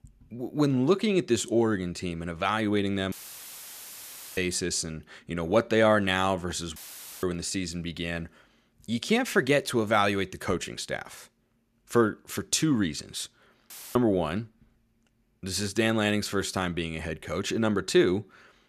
when looking at this Oregon team and evaluating them basis and you know what they are now versus were when the season began you can't forget to evaluate the coaching staff for for two reasons number 1 this is Dan Lanning's first time being a head coach and number 2